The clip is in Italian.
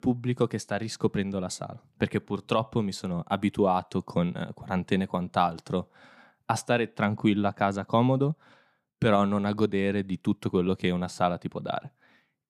pubblico che sta riscoprendo la sala, perché purtroppo mi sono abituato con quarantene e quant'altro a stare tranquillo a casa comodo, però non a godere di tutto quello che una sala ti può dare.